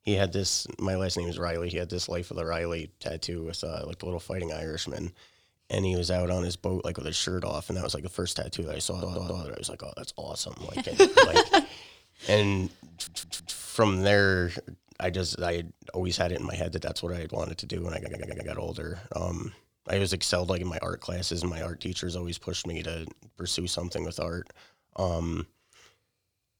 he had this. My last name is Riley. He had this "Life of the Riley" tattoo with uh, like the little fighting Irishman. And he was out on his boat, like with his shirt off. And that was like the first tattoo that I saw that I was like, oh, that's awesome. Like, and, like, and from there, I just, I always had it in my head that that's what I had wanted to do when I got older. Um, I was excelled like in my art classes and my art teachers always pushed me to pursue something with art. Um,